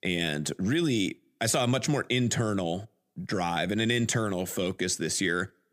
And really, I saw a much more internal drive and an internal focus this year,